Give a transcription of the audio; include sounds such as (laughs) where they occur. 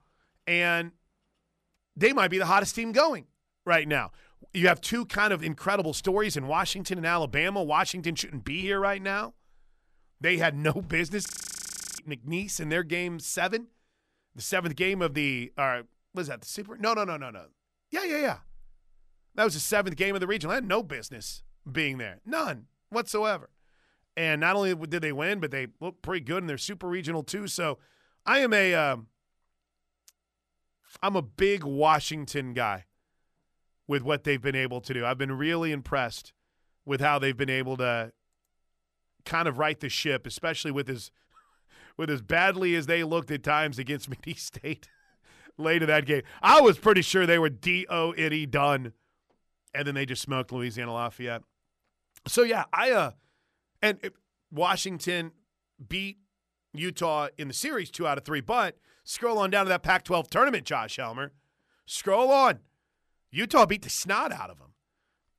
and they might be the hottest team going right now. You have two kind of incredible stories in Washington and Alabama. Washington shouldn't be here right now. They had no business beat McNeese in their game seven, the seventh game of the. or uh, was that the super? No, no, no, no, no. Yeah, yeah, yeah. That was the seventh game of the regional. Had no business. Being there, none whatsoever, and not only did they win, but they look pretty good, and they're super regional too. So, I am a, um, I'm a big Washington guy with what they've been able to do. I've been really impressed with how they've been able to kind of right the ship, especially with as with as badly as they looked at times against Minn State. (laughs) Later that game, I was pretty sure they were do itty done, and then they just smoked Louisiana Lafayette. So, yeah, I, uh, and Washington beat Utah in the series two out of three, but scroll on down to that Pac 12 tournament, Josh Helmer. Scroll on. Utah beat the snot out of them